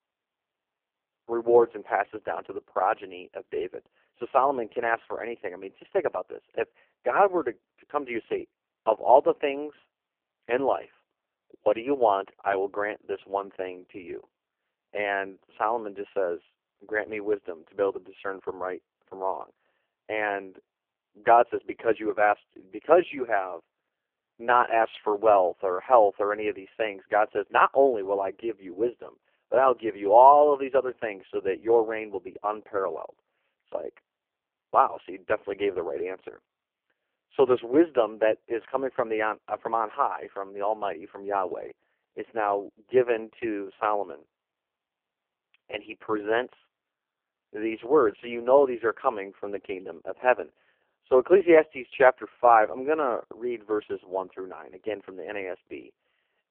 rewards and passes down to the progeny of david so solomon can ask for anything i mean just think about this if god were to, to come to you and say of all the things in life what do you want i will grant this one thing to you and solomon just says grant me wisdom to be able to discern from right from wrong and god says because you have asked because you have not ask for wealth or health or any of these things. God says, not only will I give you wisdom, but I'll give you all of these other things so that your reign will be unparalleled. It's like, wow! So you definitely gave the right answer. So this wisdom that is coming from the from on high, from the Almighty, from Yahweh, is now given to Solomon, and he presents these words. So you know these are coming from the kingdom of heaven. So, Ecclesiastes chapter 5, I'm going to read verses 1 through 9, again from the NASB.